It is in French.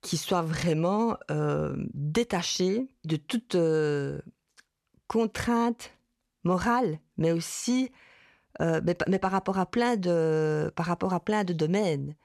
qui soit vraiment euh, détachée de toute euh, contrainte morale, mais aussi... Euh, mais, mais par rapport à plein de, par à plein de domaines.